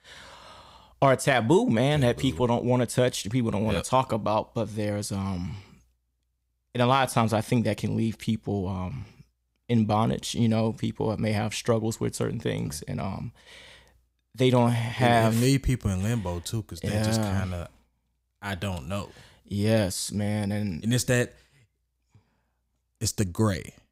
are taboo man taboo. that people don't want to touch that people don't want to yep. talk about but there's um, and a lot of times i think that can leave people um, in bondage you know people that may have struggles with certain things yeah. and um they don't have you know, to people in limbo too because yeah. they just kind of i don't know yes man and and it's that it's the gray